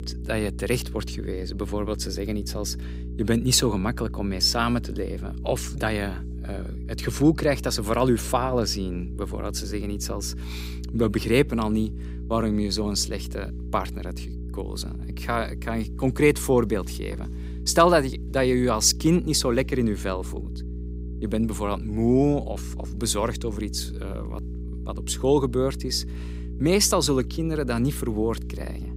dat je terecht wordt gewezen. Bijvoorbeeld, ze zeggen iets als Je bent niet zo gemakkelijk om mee samen te leven. Of dat je uh, het gevoel krijgt dat ze vooral je falen zien. Bijvoorbeeld, ze zeggen iets als We begrepen al niet waarom je zo'n slechte partner hebt gekozen. Ik ga, ik ga een concreet voorbeeld geven. Stel dat je, dat je je als kind niet zo lekker in je vel voelt. Je bent bijvoorbeeld moe of, of bezorgd over iets uh, wat wat op school gebeurd is, meestal zullen kinderen dat niet verwoord krijgen.